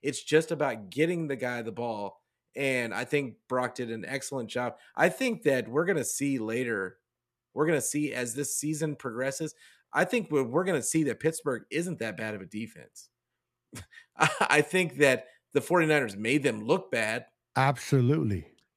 it's just about getting the guy the ball and i think brock did an excellent job i think that we're going to see later we're going to see as this season progresses i think we're going to see that pittsburgh isn't that bad of a defense i think that the 49ers made them look bad absolutely